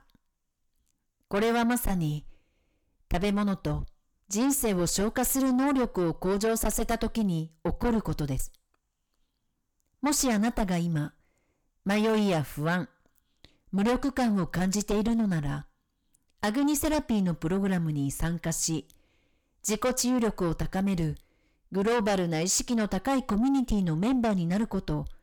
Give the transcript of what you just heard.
。これはまさに、食べ物と人生を消化する能力を向上させたときに起こることです。もしあなたが今、迷いや不安、無力感を感じているのなら、アグニセラピーのプログラムに参加し、自己治癒力を高めるグローバルな意識の高いコミュニティのメンバーになることを